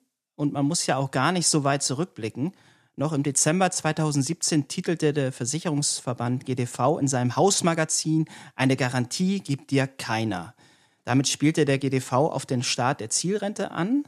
Und man muss ja auch gar nicht so weit zurückblicken. Noch im Dezember 2017 titelte der Versicherungsverband GdV in seinem Hausmagazin, Eine Garantie gibt dir keiner. Damit spielte der GdV auf den Start der Zielrente an,